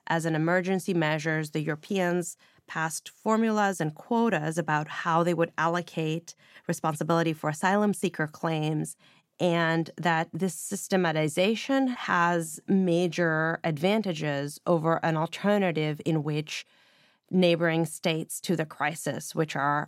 as an emergency measures the europeans passed formulas and quotas about how they would allocate responsibility for asylum seeker claims and that this systematization has major advantages over an alternative in which neighboring states to the crisis which are